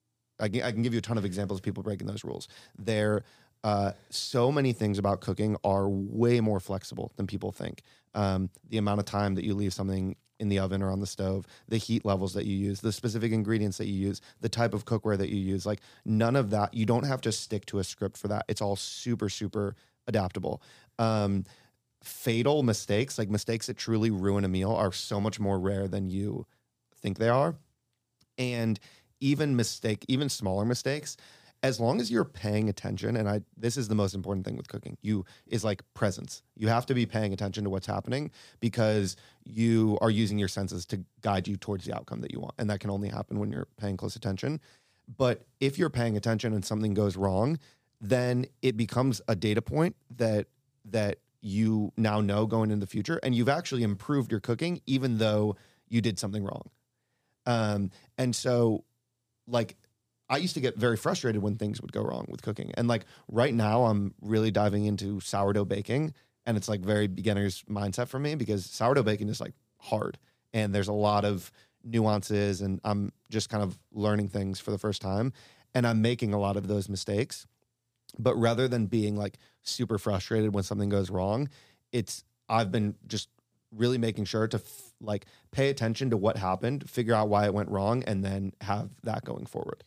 I can, I can give you a ton of examples of people breaking those rules there. Uh, so many things about cooking are way more flexible than people think. Um, the amount of time that you leave something in the oven or on the stove, the heat levels that you use, the specific ingredients that you use, the type of cookware that you use, like none of that, you don't have to stick to a script for that. It's all super, super adaptable. Um, fatal mistakes like mistakes that truly ruin a meal are so much more rare than you think they are and even mistake even smaller mistakes as long as you're paying attention and i this is the most important thing with cooking you is like presence you have to be paying attention to what's happening because you are using your senses to guide you towards the outcome that you want and that can only happen when you're paying close attention but if you're paying attention and something goes wrong then it becomes a data point that that you now know going into the future and you've actually improved your cooking even though you did something wrong um, and so like i used to get very frustrated when things would go wrong with cooking and like right now i'm really diving into sourdough baking and it's like very beginner's mindset for me because sourdough baking is like hard and there's a lot of nuances and i'm just kind of learning things for the first time and i'm making a lot of those mistakes but rather than being like super frustrated when something goes wrong it's i've been just really making sure to f- like pay attention to what happened figure out why it went wrong and then have that going forward